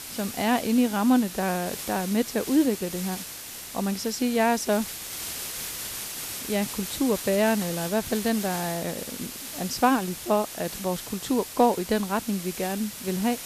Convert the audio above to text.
som er inde i rammerne, der, der er med til at udvikle det her. Og man kan så sige, at jeg er så ja kulturbæreren eller i hvert fald den der er ansvarlig for at vores kultur går i den retning vi gerne vil have.